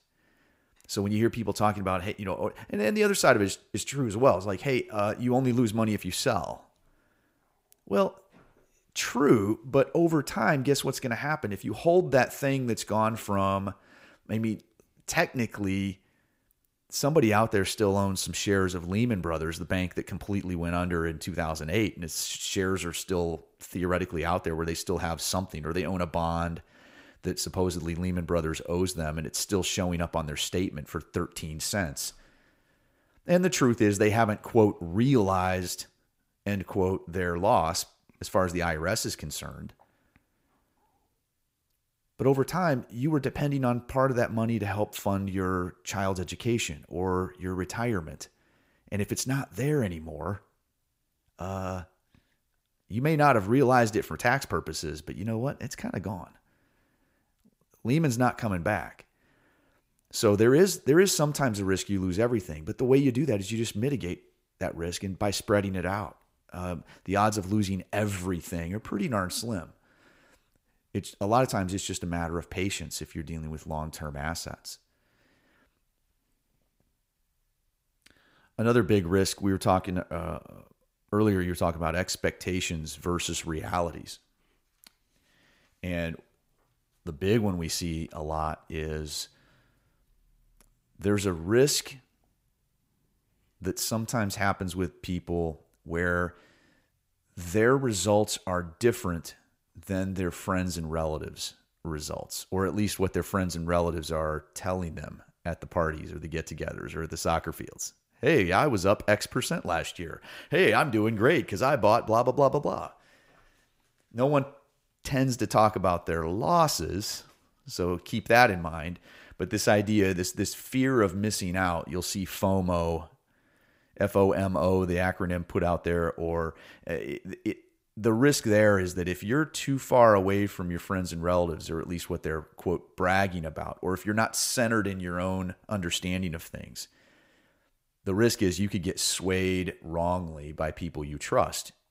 So, when you hear people talking about, Hey, you know, and then the other side of it is, is true as well. It's like, Hey, uh, you only lose money if you sell. Well, True, but over time, guess what's going to happen? If you hold that thing that's gone from I maybe mean, technically somebody out there still owns some shares of Lehman Brothers, the bank that completely went under in 2008, and its shares are still theoretically out there where they still have something or they own a bond that supposedly Lehman Brothers owes them and it's still showing up on their statement for 13 cents. And the truth is, they haven't, quote, realized, end quote, their loss. As far as the IRS is concerned. But over time, you were depending on part of that money to help fund your child's education or your retirement. And if it's not there anymore, uh, you may not have realized it for tax purposes, but you know what? It's kind of gone. Lehman's not coming back. So there is there is sometimes a risk you lose everything, but the way you do that is you just mitigate that risk and by spreading it out. Uh, the odds of losing everything are pretty darn slim. It's a lot of times it's just a matter of patience if you're dealing with long-term assets. Another big risk we were talking uh, earlier, you were talking about expectations versus realities, and the big one we see a lot is there's a risk that sometimes happens with people where. Their results are different than their friends and relatives' results, or at least what their friends and relatives are telling them at the parties or the get-togethers or the soccer fields. Hey, I was up X percent last year. Hey, I'm doing great because I bought blah blah blah blah blah. No one tends to talk about their losses, so keep that in mind. But this idea, this this fear of missing out, you'll see FOMO. F O M O, the acronym put out there, or it, it, the risk there is that if you're too far away from your friends and relatives, or at least what they're quote bragging about, or if you're not centered in your own understanding of things, the risk is you could get swayed wrongly by people you trust